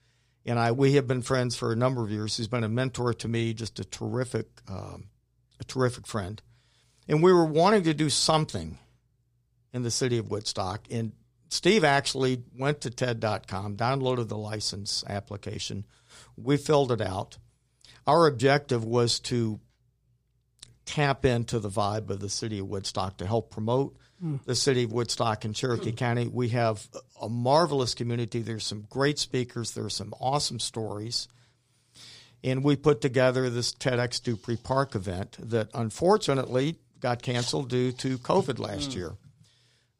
and I we have been friends for a number of years. He's been a mentor to me, just a terrific, um, a terrific friend. And we were wanting to do something in the city of Woodstock, and Steve actually went to TED.com, downloaded the license application. We filled it out. Our objective was to tap into the vibe of the city of woodstock to help promote mm. the city of woodstock in cherokee mm. county we have a marvelous community there's some great speakers There are some awesome stories and we put together this tedx dupree park event that unfortunately got canceled due to covid last mm. year